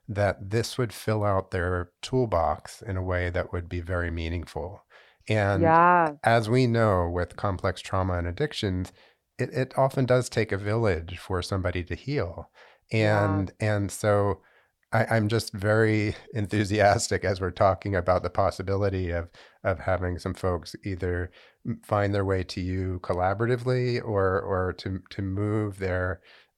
that this would fill out their toolbox in a way that would be very meaningful and yeah. as we know with complex trauma and addictions it, it often does take a village for somebody to heal and, yeah. and so I, I'm just very enthusiastic as we're talking about the possibility of, of having some folks either find their way to you collaboratively or, or to, to move their